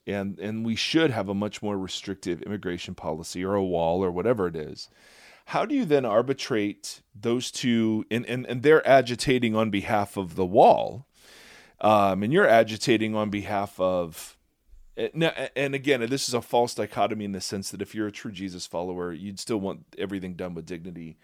and and we should have a much more restrictive immigration policy or a wall or whatever it is how do you then arbitrate those two and, and, and they're agitating on behalf of the wall um, and you're agitating on behalf of and again this is a false dichotomy in the sense that if you're a true jesus follower you'd still want everything done with dignity